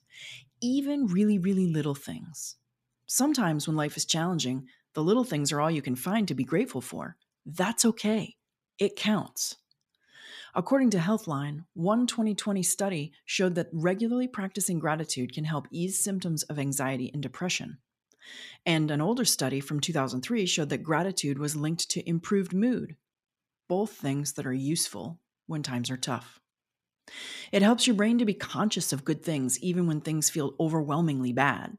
even really, really little things. Sometimes when life is challenging, the little things are all you can find to be grateful for. That's okay, it counts. According to Healthline, one 2020 study showed that regularly practicing gratitude can help ease symptoms of anxiety and depression. And an older study from 2003 showed that gratitude was linked to improved mood, both things that are useful when times are tough. It helps your brain to be conscious of good things, even when things feel overwhelmingly bad.